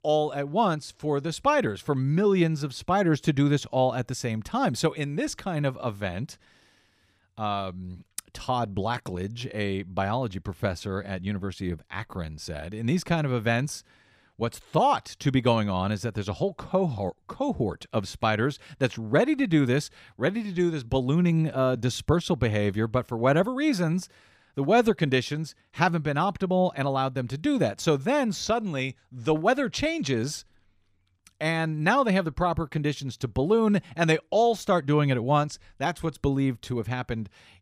all at once for the spiders, for millions of spiders to do this all at the same time. So in this kind of event, um. Todd Blackledge, a biology professor at University of Akron said, in these kind of events what's thought to be going on is that there's a whole cohort, cohort of spiders that's ready to do this, ready to do this ballooning uh, dispersal behavior, but for whatever reasons the weather conditions haven't been optimal and allowed them to do that. So then suddenly the weather changes and now they have the proper conditions to balloon, and they all start doing it at once. That's what's believed to have happened